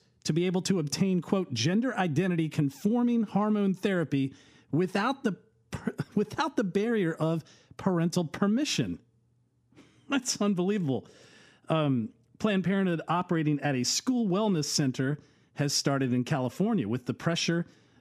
to be able to obtain, quote, gender identity conforming hormone therapy. Without the, without the, barrier of parental permission, that's unbelievable. Um, Planned Parenthood operating at a school wellness center has started in California with the pressure,